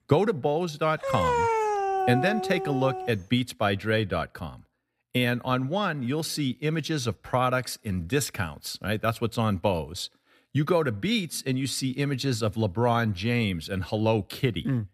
Go to Bose.com and then take a look at beatsbydre.com. And on one, you'll see images of products and discounts, right? That's what's on Bose. You go to Beats and you see images of LeBron James and Hello Kitty. Mm.